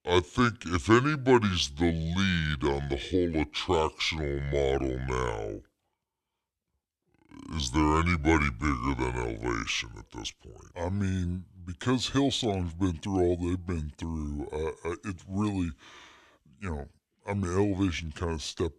I think if anybody's the lead on the whole attractional model now, is there anybody bigger than Elevation at this point? I mean, because Hillsong's been through all they've been through, uh, it really, you know, I mean, Elevation kind of